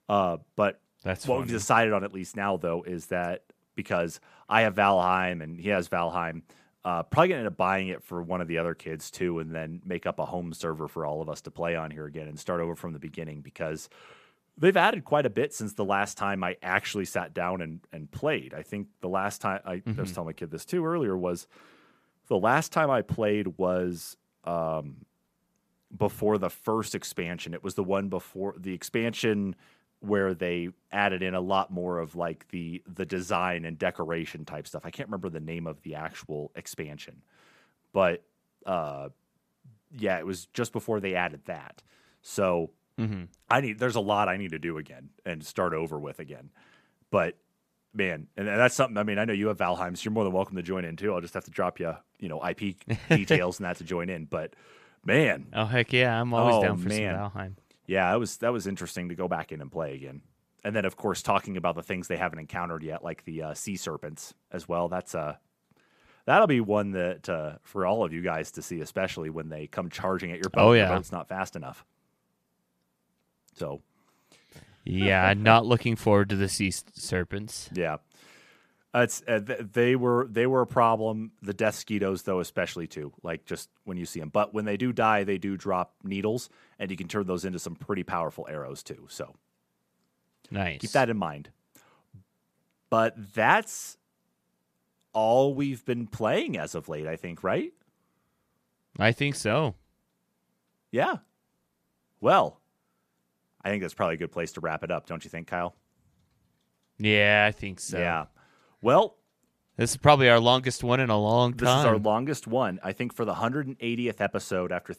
Uh, but That's what we've decided on, at least now, though, is that because I have Valheim and he has Valheim, uh, probably going to end up buying it for one of the other kids, too, and then make up a home server for all of us to play on here again and start over from the beginning because they've added quite a bit since the last time I actually sat down and, and played. I think the last time I, mm-hmm. I was telling my kid this, too, earlier was the last time i played was um, before the first expansion it was the one before the expansion where they added in a lot more of like the the design and decoration type stuff i can't remember the name of the actual expansion but uh, yeah it was just before they added that so mm-hmm. i need there's a lot i need to do again and start over with again but man and that's something i mean i know you have valheim so you're more than welcome to join in too i'll just have to drop you you know ip details and that to join in but man oh heck yeah i'm always oh, down for some valheim yeah it was, that was interesting to go back in and play again and then of course talking about the things they haven't encountered yet like the uh, sea serpents as well that's a uh, that'll be one that uh, for all of you guys to see especially when they come charging at your oh, boat and yeah. it's not fast enough so yeah, not looking forward to the sea serpents. Yeah, uh, it's uh, th- they were they were a problem. The death Skeetos, though, especially too. Like just when you see them, but when they do die, they do drop needles, and you can turn those into some pretty powerful arrows too. So nice, keep that in mind. But that's all we've been playing as of late. I think, right? I think so. Yeah. Well. I think that's probably a good place to wrap it up, don't you think, Kyle? Yeah, I think so. Yeah. Well, this is probably our longest one in a long this time. This is our longest one. I think for the 180th episode, after